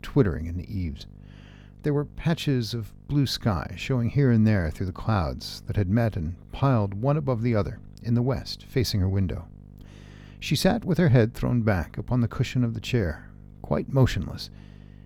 twittering in the eaves. There were patches of blue sky showing here and there through the clouds that had met and piled one above the other in the west facing her window. She sat with her head thrown back upon the cushion of the chair, quite motionless,